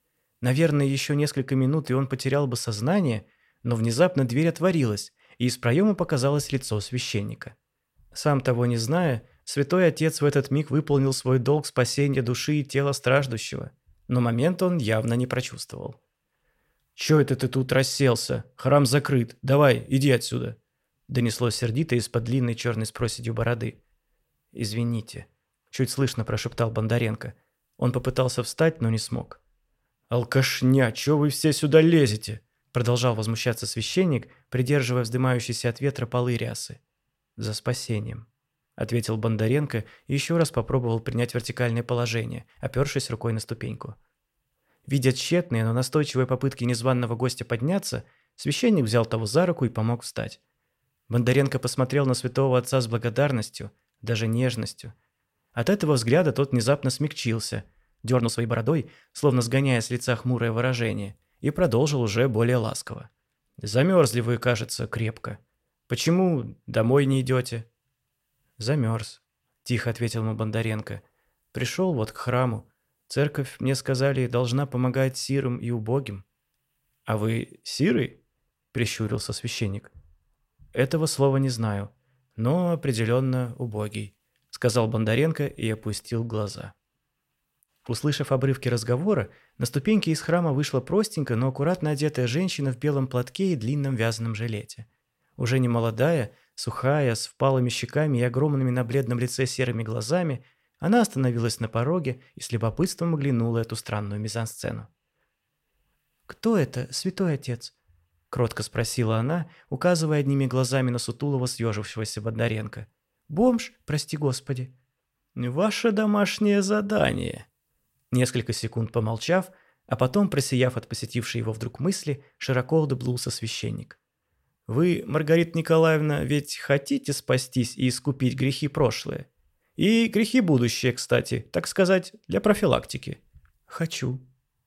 Наверное, еще несколько минут, и он потерял бы сознание – но внезапно дверь отворилась, и из проема показалось лицо священника. Сам того не зная, святой отец в этот миг выполнил свой долг спасения души и тела страждущего, но момент он явно не прочувствовал. «Чё это ты тут расселся? Храм закрыт. Давай, иди отсюда!» – донеслось сердито из-под длинной черной спросидью бороды. «Извините», – чуть слышно прошептал Бондаренко. Он попытался встать, но не смог. «Алкашня, чё вы все сюда лезете?» Продолжал возмущаться священник, придерживая вздымающиеся от ветра полы рясы: За спасением, ответил Бондаренко и еще раз попробовал принять вертикальное положение, опершись рукой на ступеньку. Видя тщетные, но настойчивые попытки незваного гостя подняться, священник взял того за руку и помог встать. Бондаренко посмотрел на святого отца с благодарностью, даже нежностью. От этого взгляда тот внезапно смягчился, дернул своей бородой, словно сгоняя с лица хмурое выражение и продолжил уже более ласково. «Замерзли вы, кажется, крепко. Почему домой не идете?» «Замерз», – тихо ответил ему Бондаренко. «Пришел вот к храму. Церковь, мне сказали, должна помогать сирым и убогим». «А вы сирый?» – прищурился священник. «Этого слова не знаю, но определенно убогий», – сказал Бондаренко и опустил глаза. Услышав обрывки разговора, на ступеньке из храма вышла простенькая, но аккуратно одетая женщина в белом платке и длинном вязаном жилете. Уже не молодая, сухая, с впалыми щеками и огромными на бледном лице серыми глазами, она остановилась на пороге и с любопытством оглянула эту странную мизансцену. «Кто это, святой отец?» – кротко спросила она, указывая одними глазами на сутулого съежившегося Бондаренко. «Бомж, прости господи!» «Ваше домашнее задание!» Несколько секунд помолчав, а потом, просияв от посетившей его вдруг мысли, широко удубнулся священник. Вы, Маргарита Николаевна, ведь хотите спастись и искупить грехи прошлые. И грехи будущие, кстати, так сказать, для профилактики. Хочу,